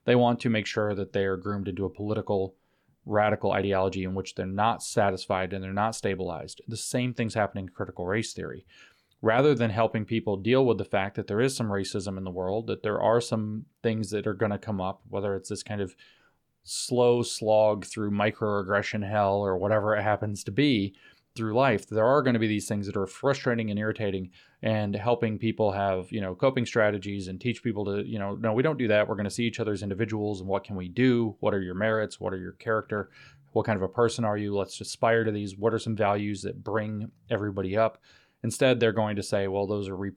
They want to make sure that they are groomed into a political. Radical ideology in which they're not satisfied and they're not stabilized. The same thing's happening in critical race theory. Rather than helping people deal with the fact that there is some racism in the world, that there are some things that are going to come up, whether it's this kind of slow slog through microaggression hell or whatever it happens to be through life there are going to be these things that are frustrating and irritating and helping people have you know coping strategies and teach people to you know no we don't do that we're going to see each other's individuals and what can we do what are your merits what are your character what kind of a person are you let's aspire to these what are some values that bring everybody up instead they're going to say well those are